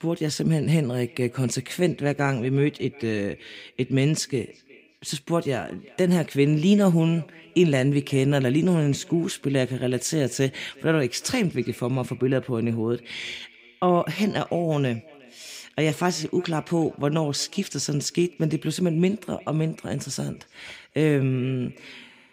jeg simpelthen Henrik konsekvent, hver gang vi mødte et, et menneske så spurgte jeg, den her kvinde, ligner hun en eller anden, vi kender, eller ligner hun en skuespiller, jeg kan relatere til? For der er jo ekstremt vigtigt for mig, at få billeder på i hovedet. Og hen ad årene, og jeg er faktisk uklar på, hvornår skifter sådan skidt, men det blev simpelthen mindre og mindre interessant.